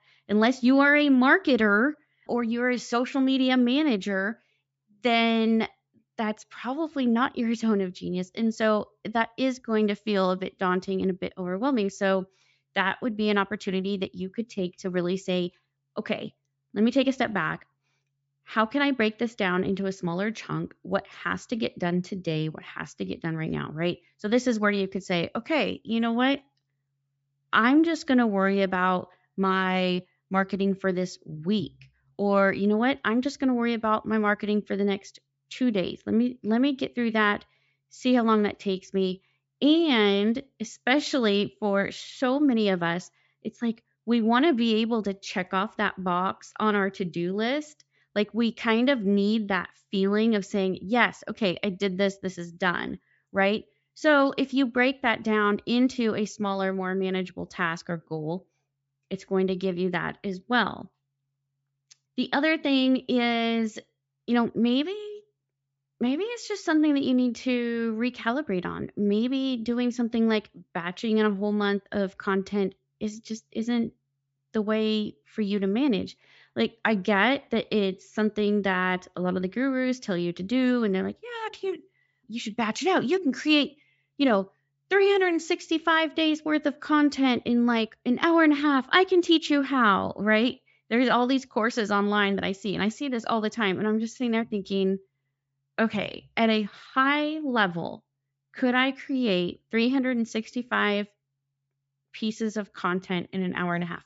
unless you are a marketer or you're a social media manager then that's probably not your zone of genius and so that is going to feel a bit daunting and a bit overwhelming so that would be an opportunity that you could take to really say okay let me take a step back how can i break this down into a smaller chunk what has to get done today what has to get done right now right so this is where you could say okay you know what i'm just going to worry about my marketing for this week or you know what i'm just going to worry about my marketing for the next 2 days let me let me get through that see how long that takes me and especially for so many of us, it's like we want to be able to check off that box on our to do list. Like we kind of need that feeling of saying, yes, okay, I did this, this is done. Right. So if you break that down into a smaller, more manageable task or goal, it's going to give you that as well. The other thing is, you know, maybe. Maybe it's just something that you need to recalibrate on. Maybe doing something like batching in a whole month of content is just isn't the way for you to manage. Like, I get that it's something that a lot of the gurus tell you to do, and they're like, Yeah, you should batch it out. You can create, you know, 365 days worth of content in like an hour and a half. I can teach you how, right? There's all these courses online that I see, and I see this all the time, and I'm just sitting there thinking, Okay, at a high level, could I create 365 pieces of content in an hour and a half?